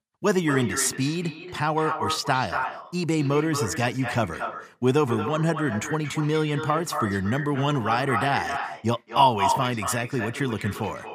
Whether you're into speed, power, or style, eBay Motors has got you covered. With over 122 million parts for your number one ride or die, you'll always find exactly what you're looking for.